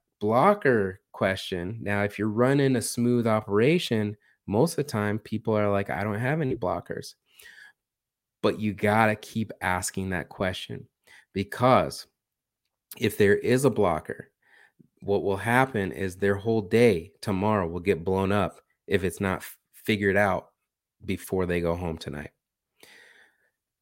blocker question now if you're running a smooth operation most of the time people are like i don't have any blockers but you gotta keep asking that question because if there is a blocker what will happen is their whole day tomorrow will get blown up if it's not figured out before they go home tonight